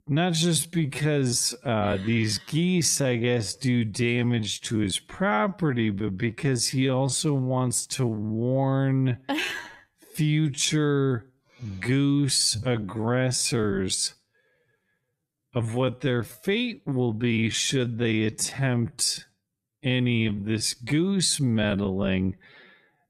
not just because uh, these geese i guess do damage to his property but because he also wants to warn future goose aggressors of what their fate will be should they attempt any of this goose meddling